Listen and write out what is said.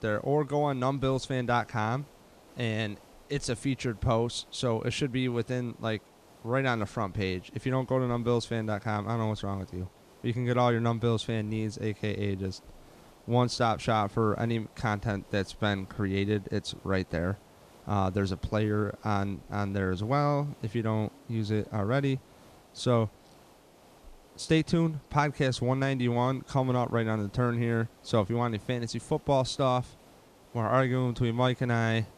there or go on numbillsfan.com and it's a featured post so it should be within like right on the front page if you don't go to numbillsfan.com i don't know what's wrong with you but you can get all your numbills fan needs aka just one stop shop for any content that's been created it's right there uh, there's a player on, on there as well if you don't use it already. So stay tuned. Podcast one ninety one coming up right on the turn here. So if you want any fantasy football stuff, more arguing between Mike and I,